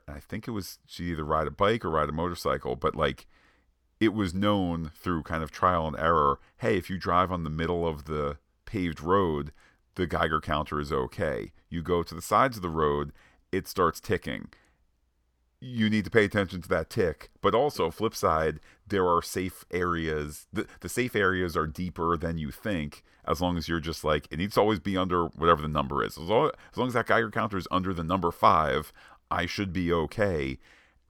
and i think it was she'd either ride a bike or ride a motorcycle but like it was known through kind of trial and error hey if you drive on the middle of the Paved road, the Geiger counter is okay. You go to the sides of the road, it starts ticking. You need to pay attention to that tick. But also, flip side, there are safe areas. The, the safe areas are deeper than you think, as long as you're just like, it needs to always be under whatever the number is. As long, as long as that Geiger counter is under the number five, I should be okay.